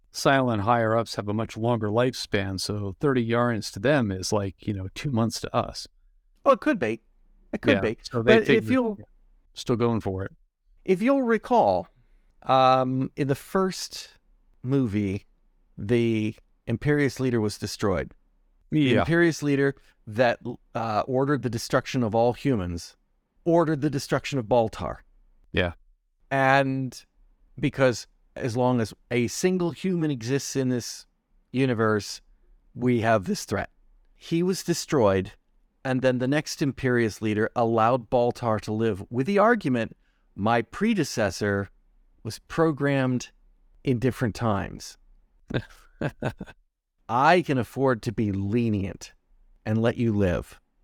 silent higher ups have a much longer lifespan, so 30 yarns to them is like, you know, two months to us. Well, it could bait. It could yeah. bait. They so they're you'll, still going for it. If you'll recall, um, in the first movie, the Imperious leader was destroyed. Yeah. The Imperious leader that uh, ordered the destruction of all humans ordered the destruction of Baltar. Yeah. And because as long as a single human exists in this universe, we have this threat. He was destroyed, and then the next Imperious leader allowed Baltar to live, with the argument my predecessor was programmed in different times. I can afford to be lenient and let you live